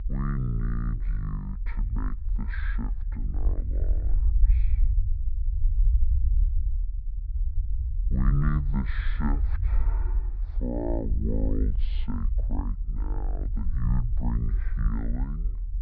We need you to make the shift in our lives. We need the shift for our world's sake right now, that you would bring healing